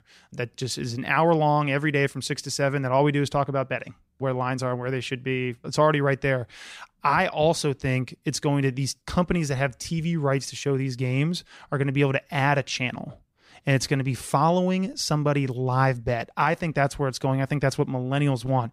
that just is an hour long every day from six to seven. That all we do is talk about betting, where lines are, where they should be. It's already right there. I also think it's going to these companies that have TV rights to show these games are going to be able to add a channel and it's going to be following somebody live bet. I think that's where it's going. I think that's what millennials want.